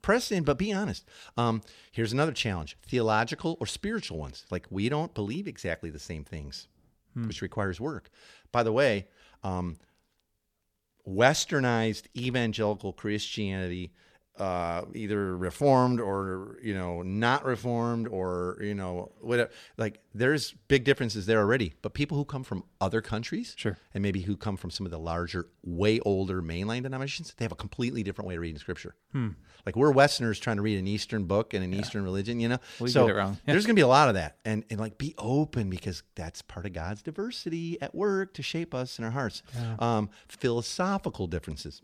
press in, but be honest. Um, here's another challenge theological or spiritual ones. Like, we don't believe exactly the same things, hmm. which requires work. By the way, um, westernized evangelical Christianity. Uh, either reformed or you know not reformed or you know whatever like there's big differences there already but people who come from other countries sure. and maybe who come from some of the larger way older mainline denominations they have a completely different way of reading scripture hmm. like we're westerners trying to read an Eastern book and an yeah. Eastern religion you know we So get it wrong. Yeah. there's gonna be a lot of that and and like be open because that's part of God's diversity at work to shape us in our hearts yeah. um, philosophical differences